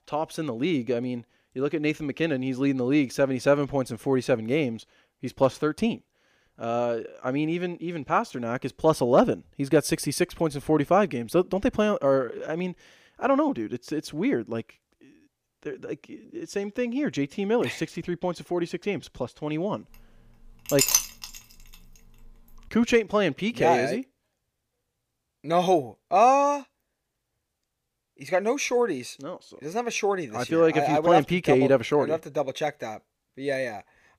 tops in the league, I mean, you look at Nathan McKinnon, He's leading the league, 77 points in 47 games. He's plus 13. Uh, I mean, even even Pasternak is plus eleven. He's got sixty six points in forty five games. So don't they play? Or I mean, I don't know, dude. It's it's weird. Like, they're, like same thing here. JT Miller, sixty three points in forty six games, plus twenty one. Like, Kooch ain't playing PK, yeah, is he? I, no. Uh he's got no shorties. No, so, he doesn't have a shorty this year. I feel year. like if he's I, playing I PK, double, he'd have a shorty. You'd have to double check that. But yeah, yeah.